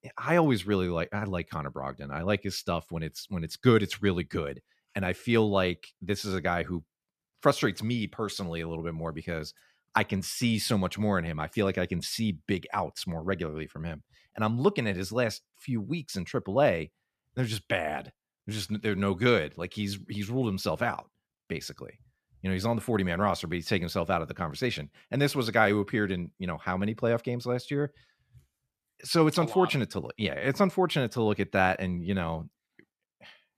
I always really like I like Connor Brogdon. I like his stuff when it's when it's good, it's really good. And I feel like this is a guy who frustrates me personally a little bit more because I can see so much more in him. I feel like I can see big outs more regularly from him. And I'm looking at his last few weeks in triple A, they're just bad. It was just they're no good, like he's he's ruled himself out basically. You know, he's on the 40 man roster, but he's taking himself out of the conversation. And this was a guy who appeared in you know, how many playoff games last year? So it's a unfortunate lot. to look, yeah, it's unfortunate to look at that. And you know,